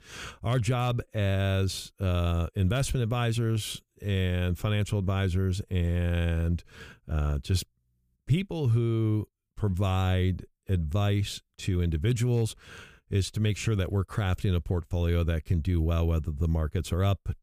our job as uh, investment advisors and financial advisors and uh, just people who provide advice to individuals. Is to make sure that we're crafting a portfolio that can do well whether the markets are up,